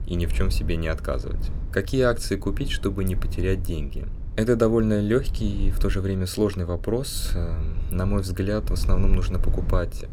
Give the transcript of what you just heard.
и ни в чем себе не отказывать. Какие акции купить, чтобы не потерять деньги? Это довольно легкий и в то же время сложный вопрос. На мой взгляд, в основном нужно покупать